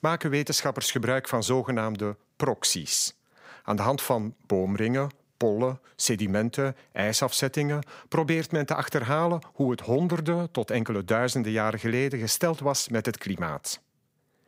maken wetenschappers gebruik van zogenaamde proxies. Aan de hand van boomringen, pollen, sedimenten, ijsafzettingen probeert men te achterhalen hoe het honderden tot enkele duizenden jaren geleden gesteld was met het klimaat.